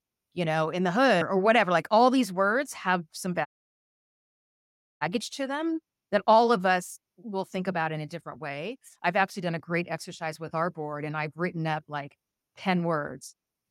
you know in the hood or whatever like all these words have some baggage to them that all of us will think about in a different way i've actually done a great exercise with our board and i've written up like ten words